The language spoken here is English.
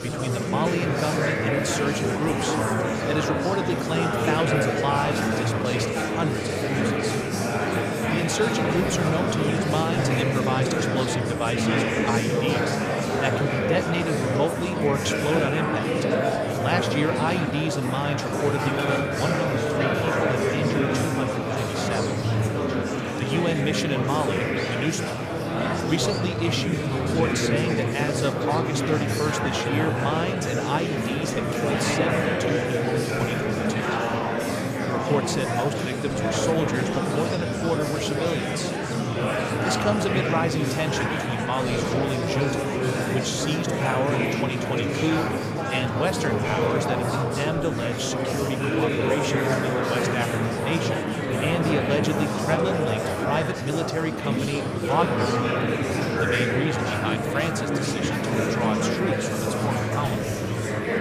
between the Malian government and insurgent groups that has reportedly claimed thousands of lives and displaced hundreds of thousands. The insurgent groups are known to use mines and improvised explosive devices, or IEDs, that can be detonated remotely or explode on impact. Last year, IEDs and mines reportedly killed 103 people and injured 297. The UN Mission in Mali, MINUSMA, Recently issued a report saying that as of August 31st this year, mines and IEDs had killed 72 people in 2022. The report said most victims were soldiers, but more than a quarter were civilians. This comes amid rising tension between Mali's ruling junta, which seized power in a 2020 coup, and Western powers that have condemned alleged security cooperation between the West African nation and the allegedly Kremlin linked private military company Wagner Group. The main reason behind France's decision to withdraw its troops from its former colony.